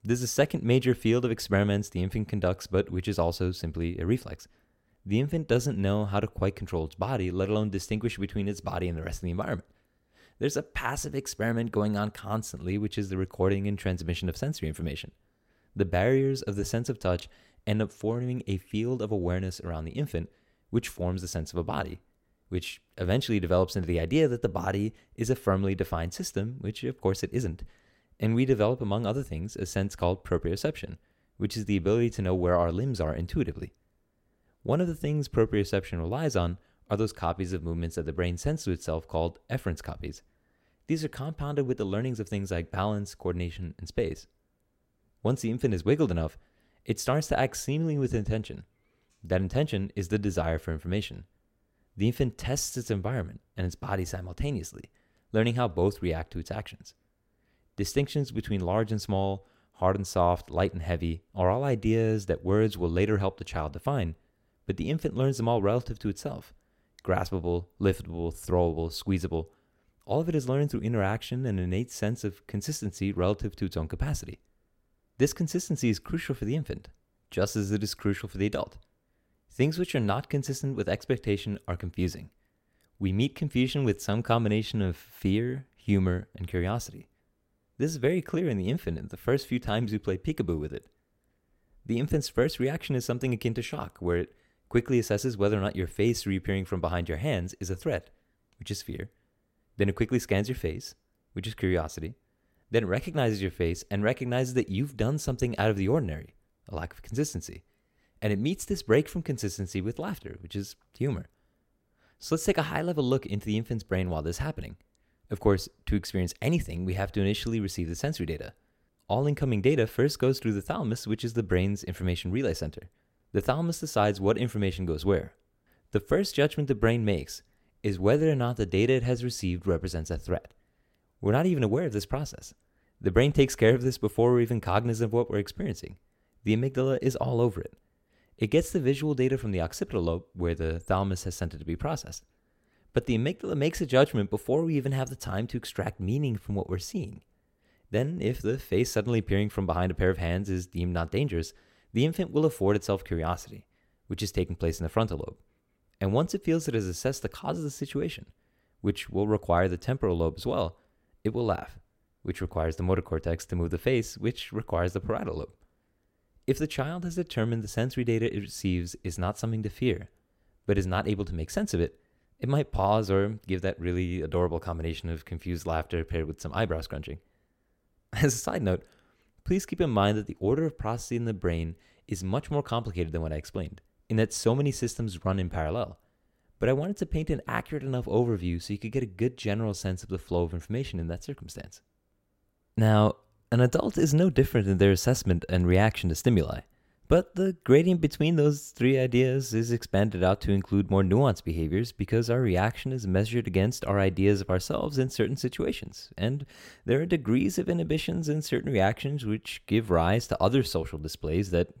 This is a second major field of experiments the infant conducts, but which is also simply a reflex. The infant doesn't know how to quite control its body, let alone distinguish between its body and the rest of the environment. There's a passive experiment going on constantly, which is the recording and transmission of sensory information. The barriers of the sense of touch end up forming a field of awareness around the infant, which forms the sense of a body. Which eventually develops into the idea that the body is a firmly defined system, which of course it isn't. And we develop, among other things, a sense called proprioception, which is the ability to know where our limbs are intuitively. One of the things proprioception relies on are those copies of movements that the brain sends to itself called efference copies. These are compounded with the learnings of things like balance, coordination, and space. Once the infant is wiggled enough, it starts to act seemingly with intention. That intention is the desire for information. The infant tests its environment and its body simultaneously, learning how both react to its actions. Distinctions between large and small, hard and soft, light and heavy are all ideas that words will later help the child define, but the infant learns them all relative to itself graspable, liftable, throwable, squeezable. All of it is learned through interaction and an innate sense of consistency relative to its own capacity. This consistency is crucial for the infant, just as it is crucial for the adult things which are not consistent with expectation are confusing. we meet confusion with some combination of fear, humor, and curiosity. this is very clear in the infant in the first few times you play peekaboo with it. the infant's first reaction is something akin to shock, where it quickly assesses whether or not your face reappearing from behind your hands is a threat, which is fear. then it quickly scans your face, which is curiosity. then it recognizes your face and recognizes that you've done something out of the ordinary, a lack of consistency. And it meets this break from consistency with laughter, which is humor. So let's take a high level look into the infant's brain while this is happening. Of course, to experience anything, we have to initially receive the sensory data. All incoming data first goes through the thalamus, which is the brain's information relay center. The thalamus decides what information goes where. The first judgment the brain makes is whether or not the data it has received represents a threat. We're not even aware of this process. The brain takes care of this before we're even cognizant of what we're experiencing, the amygdala is all over it it gets the visual data from the occipital lobe where the thalamus has sent it to be processed but the amygdala makes a judgment before we even have the time to extract meaning from what we're seeing then if the face suddenly appearing from behind a pair of hands is deemed not dangerous the infant will afford itself curiosity which is taking place in the frontal lobe and once it feels it has assessed the cause of the situation which will require the temporal lobe as well it will laugh which requires the motor cortex to move the face which requires the parietal lobe if the child has determined the sensory data it receives is not something to fear but is not able to make sense of it it might pause or give that really adorable combination of confused laughter paired with some eyebrow scrunching. as a side note please keep in mind that the order of processing in the brain is much more complicated than what i explained in that so many systems run in parallel but i wanted to paint an accurate enough overview so you could get a good general sense of the flow of information in that circumstance now. An adult is no different in their assessment and reaction to stimuli. But the gradient between those three ideas is expanded out to include more nuanced behaviors because our reaction is measured against our ideas of ourselves in certain situations. And there are degrees of inhibitions in certain reactions which give rise to other social displays that